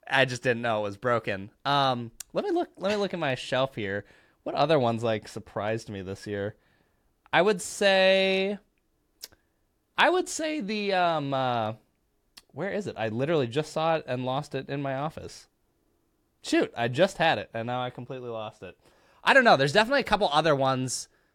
I just didn't know it was broken. Um, let me look let me look at my shelf here. What other ones like surprised me this year? I would say I would say the um uh, where is it? I literally just saw it and lost it in my office. Shoot, I just had it and now I completely lost it. I don't know. There's definitely a couple other ones.